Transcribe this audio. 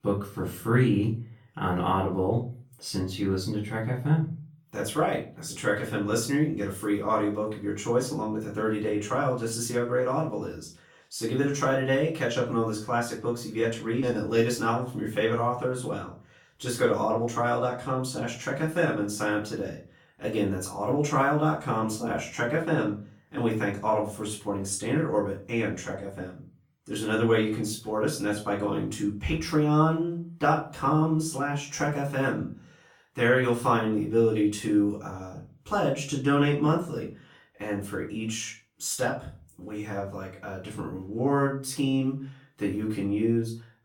book for free on Audible since you listen to Trek FM that's right. As a Trek FM listener, you can get a free audiobook of your choice along with a 30-day trial just to see how great Audible is. So give it a try today. Catch up on all those classic books you've yet to read, and that latest novel from your favorite author as well. Just go to audibletrial.com/trekfm and sign up today. Again, that's audibletrial.com/trekfm, and we thank Audible for supporting Standard Orbit and Trek FM. There's another way you can support us, and that's by going to patreon.com/trekfm there you'll find the ability to uh, pledge to donate monthly and for each step we have like a different reward scheme that you can use